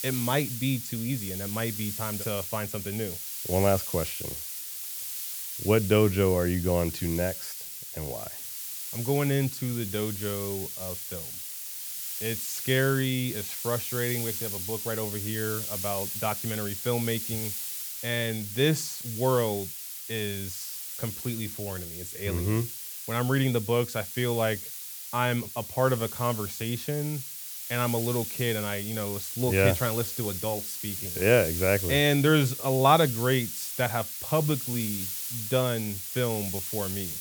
it might be too easy and it might be time to find something new. One last question What dojo are you going to next and why? I'm going into the dojo of film. It's scary, it's frustrating. We actually have a book right over here about documentary filmmaking. And this world is completely foreign to me it's alien mm-hmm. when i'm reading the books i feel like i'm a part of a conversation and i'm a little kid and i you know a little yeah. kid trying to listen to adults speaking yeah exactly and there's a lot of greats that have publicly done film before me